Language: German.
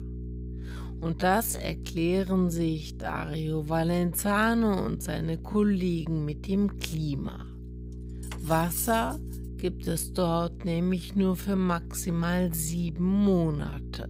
Und das erklären sich Dario Valenzano und seine Kollegen mit dem Klima. Wasser gibt es dort nämlich nur für maximal sieben Monate.